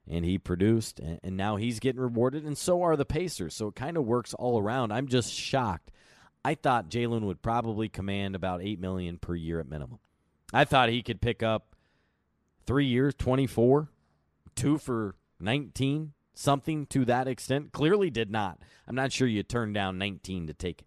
and he produced and now he's getting rewarded, and so are the Pacers. So it kind of works all around. I'm just shocked. I thought Jalen would probably command about eight million per year at minimum. I thought he could pick up three years, twenty-four, two for nineteen. Something to that extent clearly did not. I'm not sure you turned down 19 to take